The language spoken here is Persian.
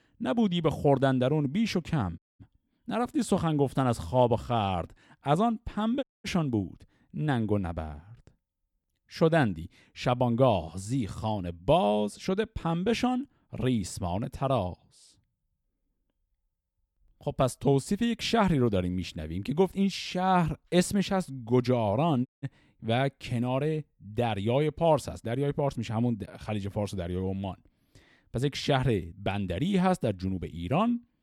نبودی به خوردن درون بیش و کم نرفتی سخن گفتن از خواب و خرد از آن پنبهشان بود ننگ و نبرد شدندی شبانگاه زی خانه باز شده پنبهشان ریسمان تراز خب پس توصیف یک شهری رو داریم میشنویم که گفت این شهر اسمش هست گجاران و کنار دریای پارس هست دریای پارس میشه همون خلیج فارس و دریای عمان پس یک شهر بندری هست در جنوب ایران